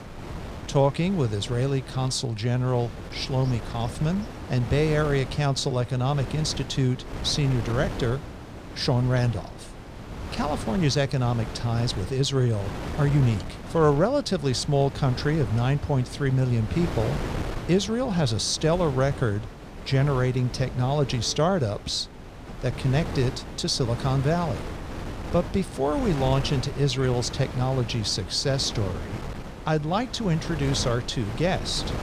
Talking with Israeli Consul General Shlomi Kaufman and Bay Area Council Economic Institute Senior Director. Sean Randolph. California's economic ties with Israel are unique. For a relatively small country of 9.3 million people, Israel has a stellar record generating technology startups that connect it to Silicon Valley. But before we launch into Israel's technology success story, I'd like to introduce our two guests.